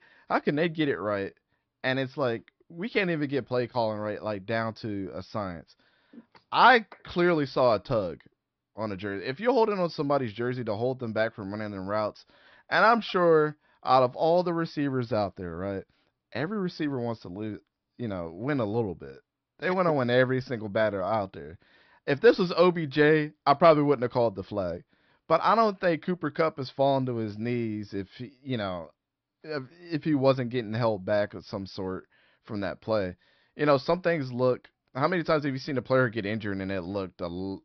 how can they get it right? And it's like we can't even get play calling right like down to a science. I clearly saw a tug on a jersey. If you're holding on somebody's jersey to hold them back from running their routes, and I'm sure Out of all the receivers out there, right? Every receiver wants to lose, you know, win a little bit. They want to win every single batter out there. If this was OBJ, I probably wouldn't have called the flag. But I don't think Cooper Cup has fallen to his knees if he, you know, if if he wasn't getting held back of some sort from that play. You know, some things look. How many times have you seen a player get injured and it looked